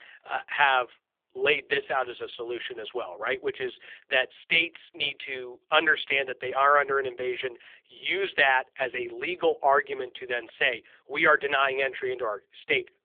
uh, have laid this out as a solution as well right which is that states need to understand that they are under an invasion use that as a legal argument to then say we are denying entry into our state